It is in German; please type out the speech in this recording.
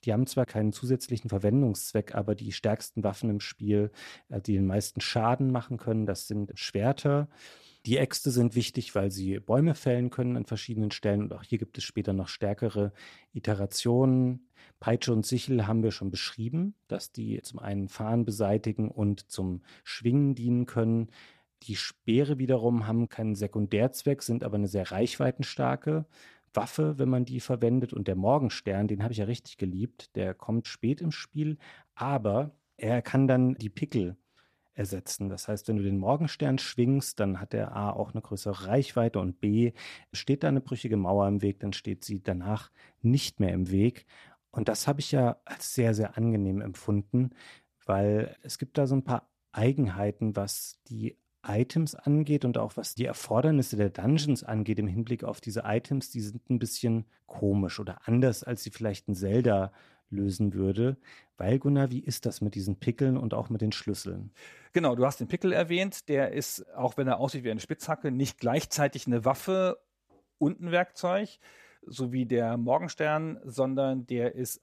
Die haben zwar keinen zusätzlichen Verwendungszweck, aber die stärksten Waffen im Spiel, die den meisten Schaden machen können, das sind Schwerter. Die Äxte sind wichtig, weil sie Bäume fällen können an verschiedenen Stellen. Und auch hier gibt es später noch stärkere Iterationen. Peitsche und Sichel haben wir schon beschrieben, dass die zum einen Fahren beseitigen und zum Schwingen dienen können. Die Speere wiederum haben keinen Sekundärzweck, sind aber eine sehr reichweitenstarke Waffe, wenn man die verwendet. Und der Morgenstern, den habe ich ja richtig geliebt, der kommt spät im Spiel, aber er kann dann die Pickel Ersetzen. Das heißt, wenn du den Morgenstern schwingst, dann hat der A auch eine größere Reichweite und B steht da eine brüchige Mauer im Weg, dann steht sie danach nicht mehr im Weg und das habe ich ja als sehr sehr angenehm empfunden, weil es gibt da so ein paar Eigenheiten, was die Items angeht und auch was die Erfordernisse der Dungeons angeht im Hinblick auf diese Items, die sind ein bisschen komisch oder anders als die vielleicht in Zelda lösen würde. Weil, Gunnar, wie ist das mit diesen Pickeln und auch mit den Schlüsseln? Genau, du hast den Pickel erwähnt, der ist, auch wenn er aussieht wie eine Spitzhacke, nicht gleichzeitig eine Waffe und ein Werkzeug, so wie der Morgenstern, sondern der ist